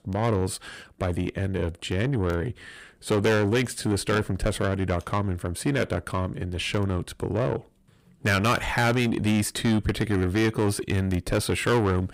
models by the end of January. So there are links to the story from TeslaRadi.com and from CNET.com in the show notes below. Now, not having these two particular vehicles in the Tesla showroom